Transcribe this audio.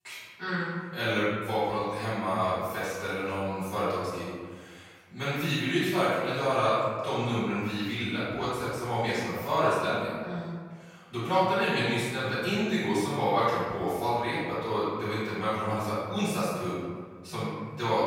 mm. eller var på någon hemmafest eller någon företagsgig. Men vi ville ju så här kunna göra de numren vi ville på ett sätt som var mer som en föreställning. Mm. Då pratade vi med nyss nämnda Indigo som var verkligen på fallrepet. Och det var inte människor. De hade så här pub som mm. det var